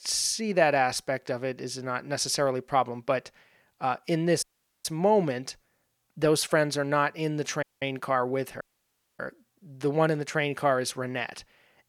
see that aspect of it is not necessarily a problem. But uh, in this moment, those friends are not in the train car with her. The one in the train car is Renette.